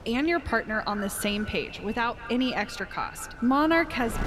and your partner on the same page without any extra cost. Monarch has